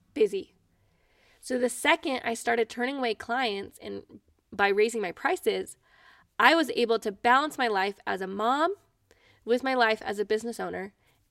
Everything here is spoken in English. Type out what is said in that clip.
busy so the second i started turning away clients and by raising my prices i was able to balance my life as a mom with my life as a business owner